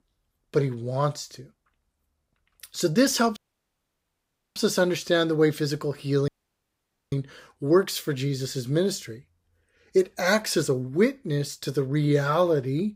but he wants to. So, this helps us understand the way physical healing works for Jesus' ministry. It acts as a witness to the reality